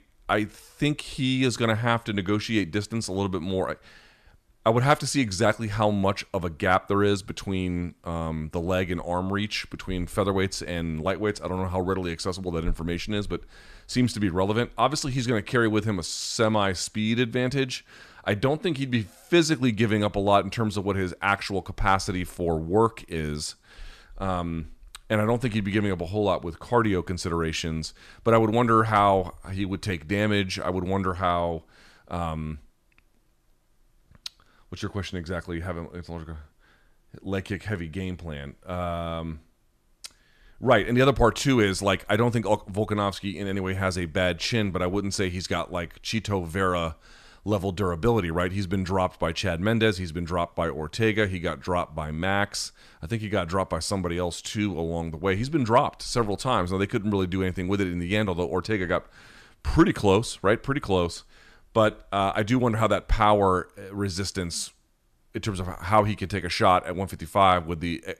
i think he is going to have to negotiate distance a little bit more i, I would have to see exactly how much of a gap there is between um, the leg and arm reach between featherweights and lightweights i don't know how readily accessible that information is but seems to be relevant obviously he's going to carry with him a semi speed advantage i don't think he'd be physically giving up a lot in terms of what his actual capacity for work is um, and I don't think he'd be giving up a whole lot with cardio considerations, but I would wonder how he would take damage. I would wonder how. Um, what's your question exactly? Have a leg kick heavy game plan, um, right? And the other part too is like I don't think Volkanovsky in any way has a bad chin, but I wouldn't say he's got like Chito Vera level durability, right? He's been dropped by Chad Mendez. He's been dropped by Ortega. He got dropped by Max. I think he got dropped by somebody else too along the way. He's been dropped several times. Now they couldn't really do anything with it in the end, although Ortega got pretty close, right? Pretty close. But uh, I do wonder how that power resistance in terms of how he could take a shot at 155 with